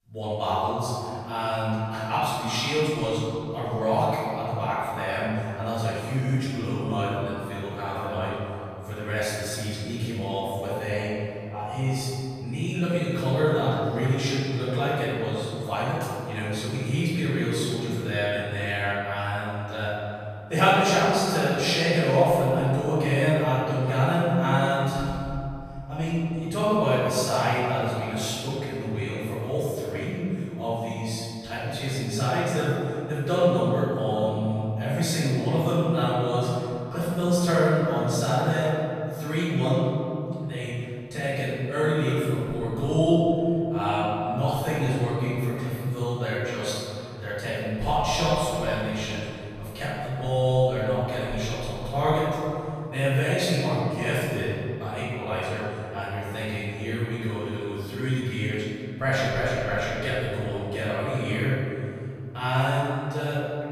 one battles, and absolutely Shields was a rock at the back for them, and that's a huge blow now that Linfield have him out for the rest of the season. He came off with a uh, his knee looking a color that it really shouldn't look like. It was violet, you know. So he he's been a real soldier for them in there, and. Uh, they had the chance to shake it off and, and go again at Dungannon and I mean you talk about a side that has been a spoke in the wheel for all three of these title chasing sides. They've they've done a number on every single one of them and it was Cliftonville's turn on Saturday, three-one. They take an early lead from a poor goal. Uh, nothing is working for Cliftonville, they're just, they're taking pot shots when they should have kept the ball, they're not getting the shots on target, they eventually are gifted an equaliser and you're thinking, here we go, they're going to go through the gears, pressure, pressure, pressure, get the goal and get out of here and uh,